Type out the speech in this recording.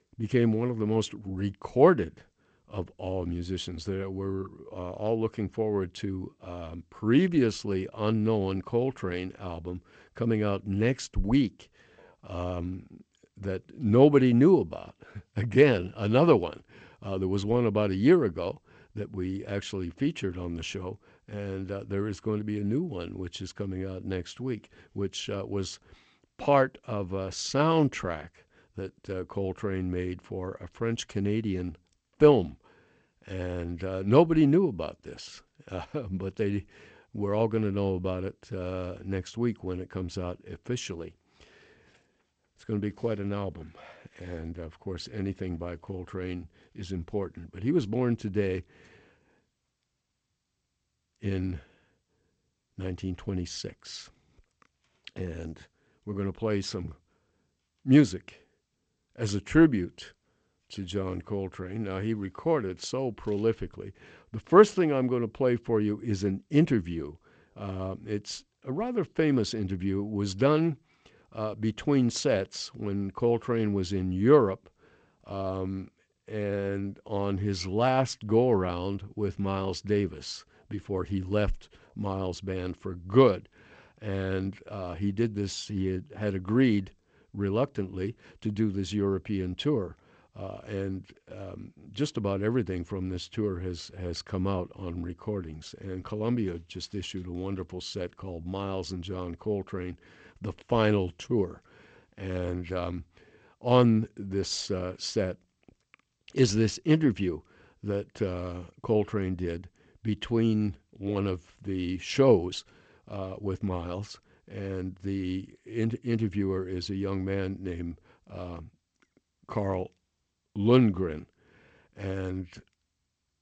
became one of the most recorded of all musicians. They we're uh, all looking forward to a um, previously unknown coltrane album coming out next week. Um, that nobody knew about. Again, another one. Uh, there was one about a year ago that we actually featured on the show, and uh, there is going to be a new one which is coming out next week, which uh, was part of a soundtrack that uh, Coltrane made for a French Canadian film. And uh, nobody knew about this, uh, but they, we're all going to know about it uh, next week when it comes out officially it's going to be quite an album and of course anything by coltrane is important but he was born today in 1926 and we're going to play some music as a tribute to john coltrane now he recorded so prolifically the first thing i'm going to play for you is an interview uh, it's a rather famous interview it was done uh, between sets, when Coltrane was in Europe um, and on his last go around with Miles Davis before he left Miles' band for good. And uh, he did this, he had, had agreed reluctantly to do this European tour. Uh, and um, just about everything from this tour has, has come out on recordings. And Columbia just issued a wonderful set called Miles and John Coltrane. The final tour, and um, on this uh, set is this interview that uh, Coltrane did between one of the shows uh, with Miles, and the in- interviewer is a young man named uh, Carl Lundgren, and